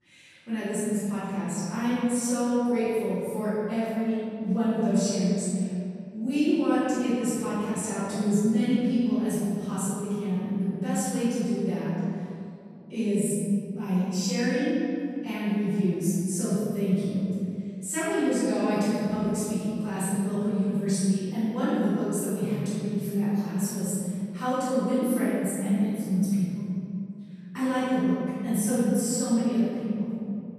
when I listened to this podcast. I'm so grateful for every one of those shares. We want to get this podcast out to as many people as we possibly can. And the best way to do that is by sharing. And reviews. So thank you. Several years ago, I took a public speaking class at a local university, and one of the books that we had to read for that class was How to Win Friends and Influence People. I liked the book, and so did so many other people.